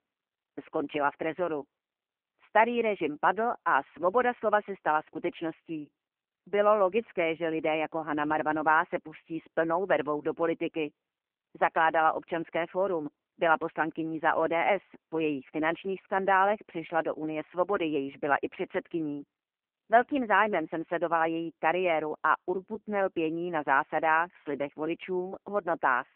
Skončila v trezoru. Starý režim padl a svoboda slova se stala skutečností. Bylo logické, že lidé jako Hanna Marvanová se pustí s plnou vervou do politiky. Zakládala občanské fórum, byla poslankyní za ODS, po jejich finančních skandálech přišla do Unie svobody, jejíž byla i předsedkyní. Velkým zájmem jsem sledovala její kariéru a urputnel pění na zásadách, slibech voličům, hodnotách.